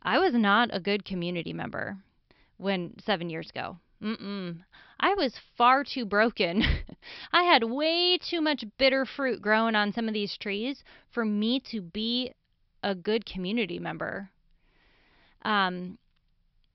I was not a good community member when seven years ago. Mm mm. I was far too broken. I had way too much bitter fruit growing on some of these trees for me to be a good community member. Um.